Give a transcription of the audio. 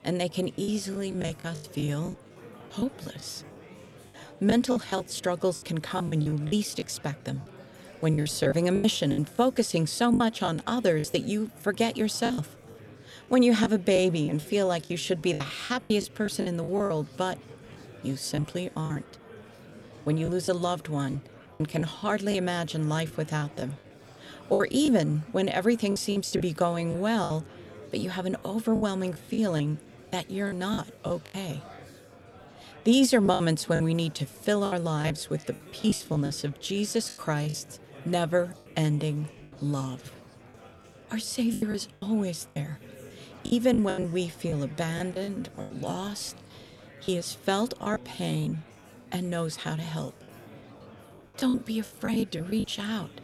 and they can easily make us feel hopeless. Mental health struggles can come when you least expect them. When you're serving a mission and focusing so much on others that you forget yourself. When you have a baby and feel like you should be the happiest person in the world, but you simply aren't. When you lose a loved one and can hardly imagine life without them. Or even when everything seems to be going well, but you have an overwhelming feeling that you're not okay. These are moments when we need to fill our lives with the peacefulness of Jesus Christ's never-ending love. Our Savior is always there. Even when we feel abandoned or lost, he has felt our pain and knows how to help. Don't be afraid to reach out.